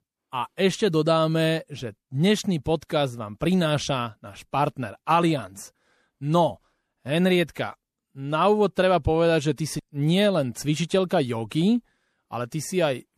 a ešte dodáme, že dnešný podcast vám prináša náš partner Allianz. No, Henrietka, na úvod treba povedať, že ty si nie len cvičiteľka jogy, ale ty si aj